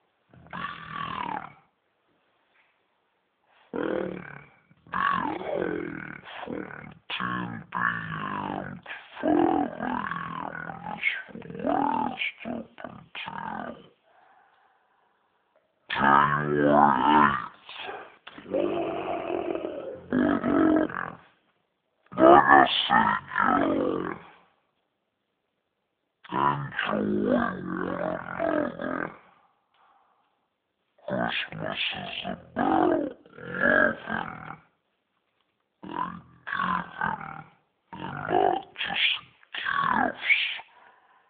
be in. From be at home from ten p m to five a m and this will last up until January eighth Wow, but um, like I said, y'all, enjoy one another. Christmas is about loving and giving and not just gifts,